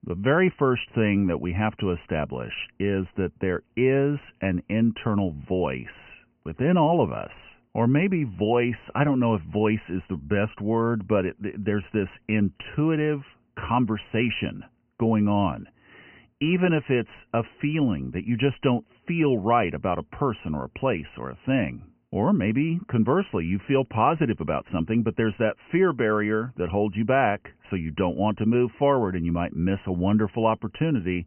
the very first thing that we have to establish is that there is an internal voice within all of us. Or maybe voice, I don't know if voice is the best word, but it, there's this intuitive conversation. Going on, even if it's a feeling that you just don't feel right about a person or a place or a thing. Or maybe conversely, you feel positive about something, but there's that fear barrier that holds you back, so you don't want to move forward and you might miss a wonderful opportunity